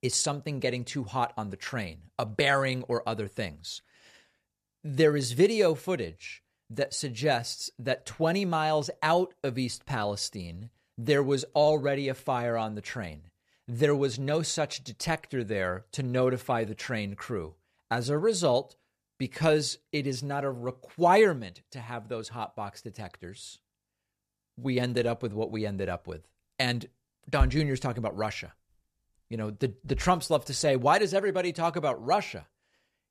is something getting too hot on the train a bearing or other things there is video footage that suggests that 20 miles out of east palestine there was already a fire on the train there was no such detector there to notify the train crew. As a result, because it is not a requirement to have those hot box detectors, we ended up with what we ended up with. And Don Jr. is talking about Russia. You know, the, the Trumps love to say, why does everybody talk about Russia?